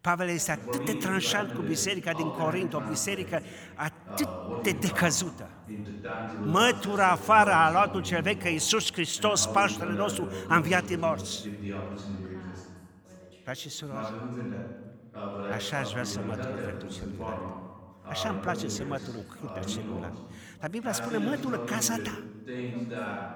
Pavel este atât de tranșant cu biserica din Corint, o biserică atât de decăzută. Mătura afară aluatul cel vechi, că Iisus Hristos, Paștele nostru, a înviat-i morți. Frații și surori, așa aș vrea să mătur în dreptul celuilalt. Așa îmi place să mătur în celui celuilalt. Dar Biblia spune, mătură casa ta.